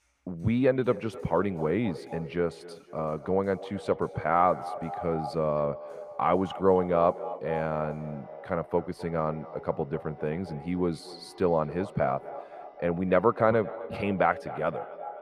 we ended up just parting ways and just uh, going on two separate paths because uh, I was growing up and kind of focusing on a couple of different things, and he was still on his path. And we never kind of came back together.